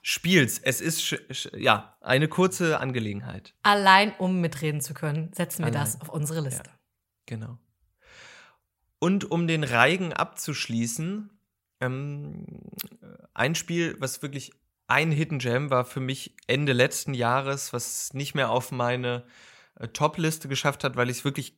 spielt. Es ist, sch- sch- ja, eine kurze Angelegenheit. Allein, um mitreden zu können, setzen wir Allein. das auf unsere Liste. Ja, genau und um den Reigen abzuschließen ähm, ein Spiel was wirklich ein Hidden Gem war für mich Ende letzten Jahres was nicht mehr auf meine äh, Top-Liste geschafft hat weil ich es wirklich